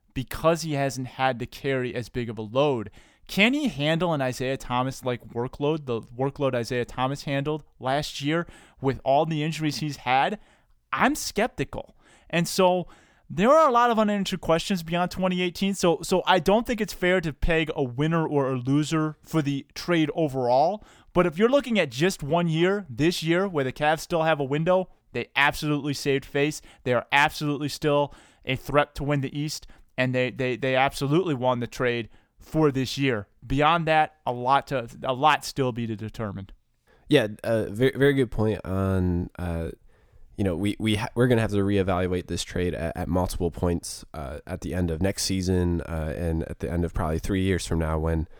because he hasn't had to carry as big of a load. Can he handle an Isaiah Thomas like workload, the workload Isaiah Thomas handled last year with all the injuries he's had? I'm skeptical, and so there are a lot of unanswered questions beyond 2018 so so i don't think it's fair to peg a winner or a loser for the trade overall but if you're looking at just one year this year where the Cavs still have a window they absolutely saved face they are absolutely still a threat to win the east and they they, they absolutely won the trade for this year beyond that a lot to a lot still be to determine yeah a uh, very, very good point on uh you know, we, we are ha- gonna have to reevaluate this trade at, at multiple points uh, at the end of next season uh, and at the end of probably three years from now when